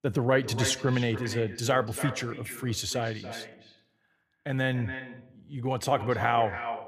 that the right to discriminate is a desirable feature of free societies and then you go on to talk about how